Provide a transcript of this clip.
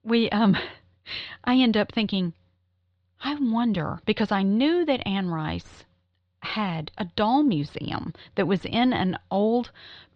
we, um, I end up thinking i wonder because i knew that anne rice had a doll museum that was in an old